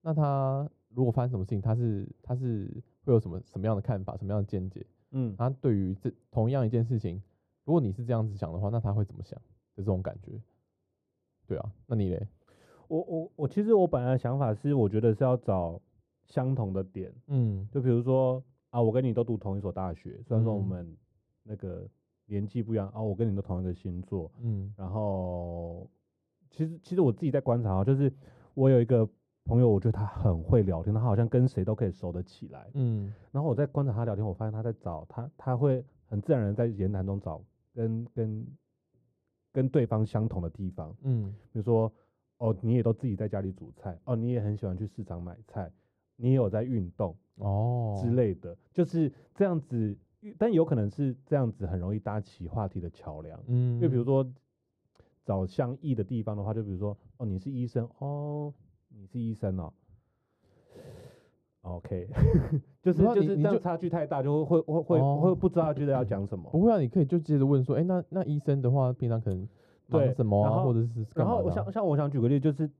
嗯，那他。如果发生什么事情，他是他是会有什么什么样的看法，什么样的见解？嗯，他对于这同样一件事情，如果你是这样子想的话，那他会怎么想？就这种感觉，对啊。那你嘞？我我我，其实我本来的想法是，我觉得是要找相同的点，嗯，就比如说啊，我跟你都读同一所大学，虽然说我们那个年纪不一样、嗯、啊，我跟你都同一个星座，嗯，然后其实其实我自己在观察，就是我有一个。朋友，我觉得他很会聊天，他好像跟谁都可以熟得起来。嗯，然后我在观察他聊天，我发现他在找他，他会很自然的在言谈中找跟跟跟对方相同的地方。嗯，比如说哦，你也都自己在家里煮菜哦，你也很喜欢去市场买菜，你也有在运动哦之类的、哦，就是这样子。但有可能是这样子很容易搭起话题的桥梁。嗯，就比如说找相异的地方的话，就比如说哦，你是医生哦。你是医生哦，OK，就是你就是这样差距太大，就,就会会会会不知道他觉得要讲什么、哦。不会啊，你可以就接着问说，哎，那那医生的话，平常可能对，什么啊，对或者是、啊、然后像像我想举个例，就是